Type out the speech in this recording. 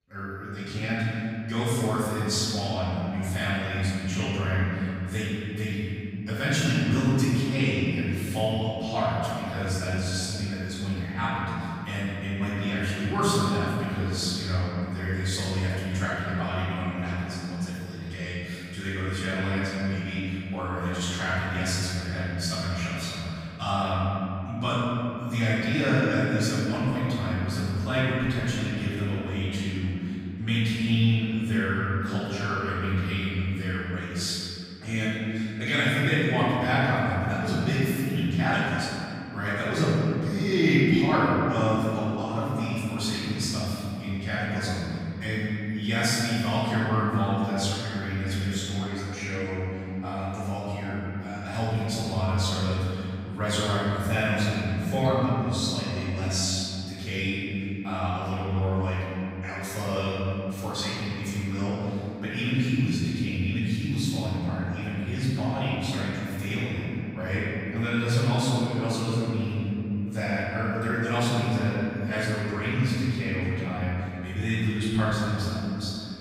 or they can't go forth and spawn new families, new children. They, they eventually will decay and fall apart because that is just something that is going to happen to them. And it might be actually worse than death because you know they slowly have to be trapped in their body. We don't know what happens to them once they fully decay. Do they go to the shadowlands? Maybe or are they just trapped in the essence of their head and stuck on a shelf somewhere? Um, but the idea at least at one point in time was that the plague would potentially give them a way to maintain their culture and maintain their race. And again, I think they've walked back on that, but that was a big theme in Cataclysm, right? That was a big part of a lot of the Forsaken stuff in Cataclysm. And yes, the Valkyr were involved at in a certain degree. And yes, we have stories that show uh, the Valkyr uh, helping Sylvanas sort of resurrect Nathanos in a new form that was slightly less decayed, uh, a little more like alpha forsaken if you will but even he was decaying even he was falling apart even his body was starting to fail him right and that it doesn't also it also doesn't mean that or that also means that as their brains decay over time maybe they lose parts of themselves